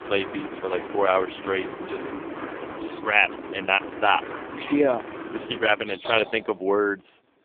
play beats for like four hours straight and just just rap and not stop. Yeah, just keep rapping and try to think of words